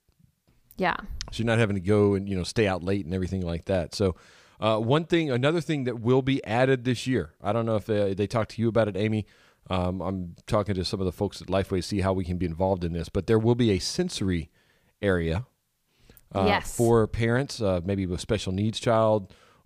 Yeah. So you're not having to go and, you know, stay out late and everything like that. So, uh, One thing, another thing that will be added this year. I don't know if they, they talked to you about it, Amy. Um, I'm talking to some of the folks at LifeWay to see how we can be involved in this. But there will be a sensory area uh, yes. for parents, uh, maybe with special needs child